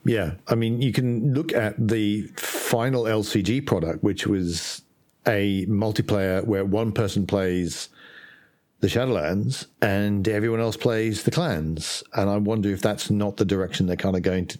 yeah, I mean, you can look at the final LCG product, which was a multiplayer where one person plays the shadowlands and everyone else plays the clans and i wonder if that's not the direction they're kind of going to,